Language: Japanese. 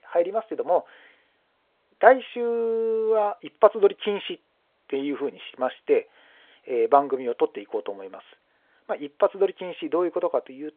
入りますけども、来週は一発撮り禁止っていうふうにしまして、えー、番組を撮っていこうと思います。まあ、一発撮り禁止、どういうことかという